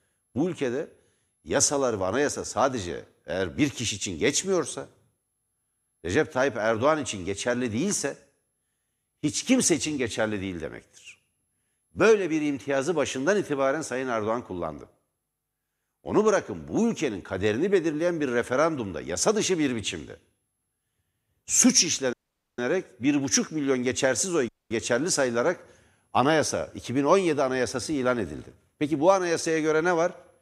bu ülkede yasalar ve anayasa sadece eğer bir kişi için geçmiyorsa, Recep Tayyip Erdoğan için geçerli değilse, hiç kimse için geçerli değil demektir. Böyle bir imtiyazı başından itibaren Sayın Erdoğan kullandı. Onu bırakın bu ülkenin kaderini belirleyen bir referandumda, yasa dışı bir biçimde, suç işlenerek bir buçuk milyon geçersiz oy geçerli sayılarak anayasa, 2017 anayasası ilan edildi. Peki bu anayasaya göre ne var?